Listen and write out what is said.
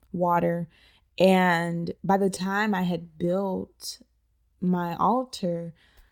water and by the time I had built my altar